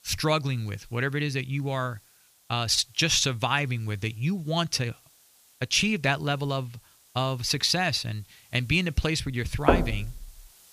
struggling with whatever it is that you are uh, just surviving with that you want to achieve that level of of success and and be in a place where you're thriving